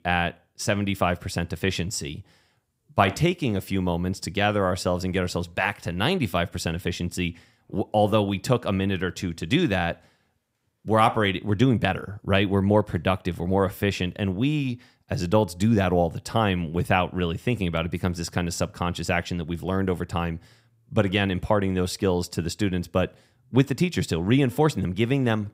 at 75% efficiency by taking a few moments to gather ourselves and get ourselves back to 95% efficiency although we took a minute or two to do that we're operating we're doing better right we're more productive we're more efficient and we as adults do that all the time without really thinking about it. it becomes this kind of subconscious action that we've learned over time but again imparting those skills to the students but with the teacher still reinforcing them giving them